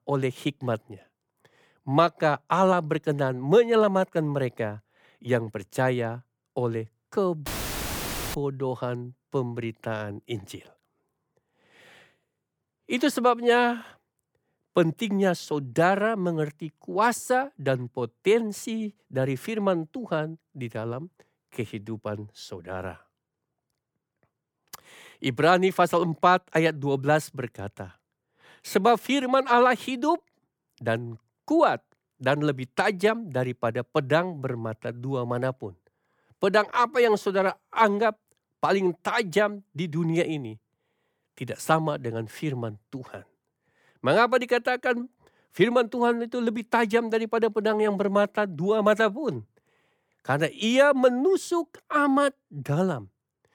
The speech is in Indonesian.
oleh hikmatnya. Maka Allah berkenan menyelamatkan mereka yang percaya oleh kebodohan pemberitaan Injil. Itu sebabnya pentingnya saudara mengerti kuasa dan potensi dari firman Tuhan di dalam kehidupan saudara. Ibrani pasal 4 ayat 12 berkata, "Sebab firman Allah hidup dan kuat dan lebih tajam daripada pedang bermata dua manapun." Pedang apa yang saudara anggap paling tajam di dunia ini? Tidak sama dengan firman Tuhan. Mengapa dikatakan firman Tuhan itu lebih tajam daripada pedang yang bermata dua mata pun? Karena ia menusuk amat dalam